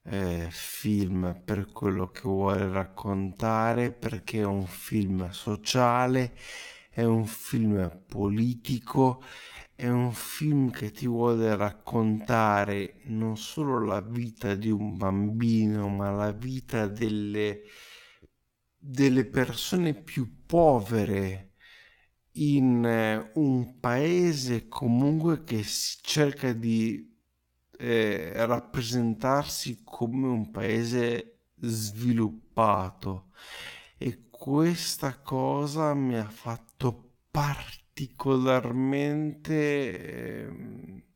Eh, film per quello che vuole raccontare perché è un film sociale, è un film politico, è un film che ti vuole raccontare non solo la vita di un bambino, ma la vita delle, delle persone più povere in eh, un paese comunque che si cerca di eh, rappresentarsi come un paese sviluppato. E questa cosa mi ha fatto particolarmente